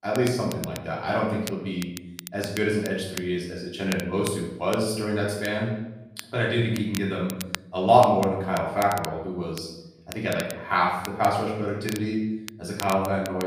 at least something like that i don't think he'll be as good as an edge three is as, as a and wosu was during that span but i do think he can give them a lot more than kyle fackerel who was i think had like half the pass rush productivity as a kyle van